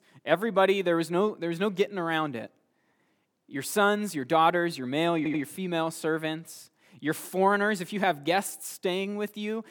everybody. There was, no, there was no getting around it. Your sons, your daughters, your male, your female servants, your foreigners, if you have guests staying with you,